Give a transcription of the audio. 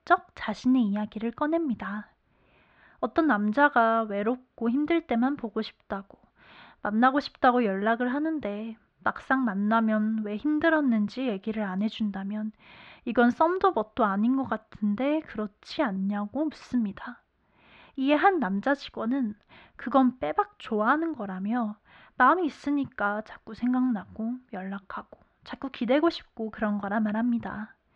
자신의 이야기를 꺼냅니다. 어떤 남자가 외롭고 힘들 때만 보고 싶다고, 만나고 싶다고 연락을 하는데, 막상 만나면 왜 힘들었는지 얘기를 안 해준다면 이건 썸도 뭣도 아닌 것 같은데 그렇지 않냐고 묻습니다. 이에 한 남자 직원은 그건 빼박 좋아하는 거라며 마음이 있으니까 자꾸 생각나고 연락하고 자꾸 기대고 싶고 그런 거라 말합니다.